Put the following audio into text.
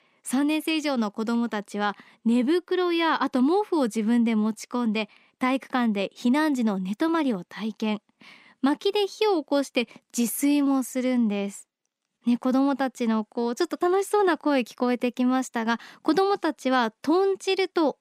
三年生以上の子どもたちは寝袋やあと毛布を自分で持ち込んで体育館で避難時の寝泊まりを体験薪で火を起こねえ子どもたちのこうちょっと楽しそうな声聞こえてきましたが子どもたちは豚汁と